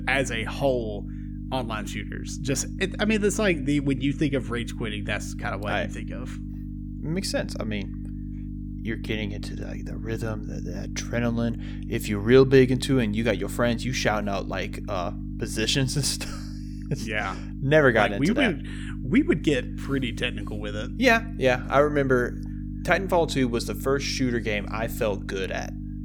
as a whole. Online shooters, just it, I mean, it's like the when you think of rage quitting, that's kind of what I you think of. It makes sense. I mean, you're getting into the, like the rhythm, the, the adrenaline. If you're real big into it and you got your friends, you shout out like uh, positions and stuff. yeah, never got like, into we would, that. We would get pretty technical with it. Yeah, yeah. I remember Titanfall two was the first shooter game I felt good at.